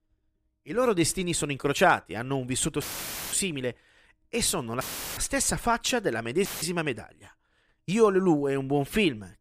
I loro destini sono incrociati, hanno un vissuto simile, e sono la stessa faccia della medesima medaglia. Io Lulù è un buon film,